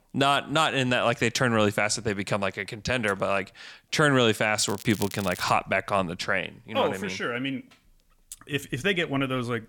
Not not in that like they turn really fast that they become like a contender, but like turn really fast where people can like hop back on the train. Oh, for sure. I mean if if they get one of those like